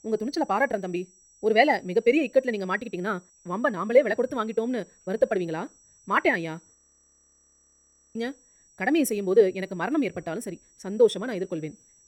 உங்கள் துணிச்சலை பாராட்டுறேன் தம்பி ஒரு வேளை மிகப்பெரிய இக்கட்டில் நீங்கள் மாட்டிக்கிட்டிங்கன்னா வம்ப நாம்பளே விலை கொடுத்து வாங்கிட்டோம்னு வருத்தப்படுவீங்களா மாட்டேன் ஐயா நினைப்பீங்க கடமையை செய்யும்போது எனக்கு மரணம் ஏற்பட்டாலும் சரி சந்தோஷமாக நான் எதிர்கொள்வேன்